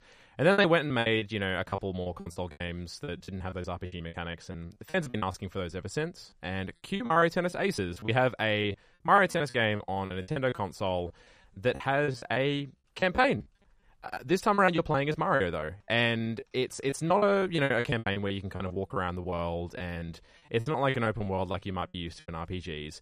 and then they went and made you know a couple more console games that didn't have those RPG mechanics, and the fans have been asking for those ever since. And Q Mario Tennis Aces, we have a Mario Tennis game on a Nintendo console that has a campaign. Uh, this time around, you're playing as Mario though, and it's it's not a you know a campaign where you can kind of walk around the world, and it's not like an open world like you might be used to in RPGs.